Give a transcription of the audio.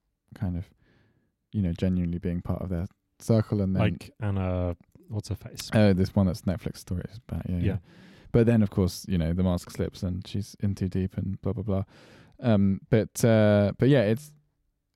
kind of you know, genuinely being part of their circle and then like Anna uh, what's her face? Oh, uh, this one that's Netflix stories about yeah, yeah yeah. But then of course, you know, the mask slips and she's in too deep and blah blah blah. Um but uh but yeah it's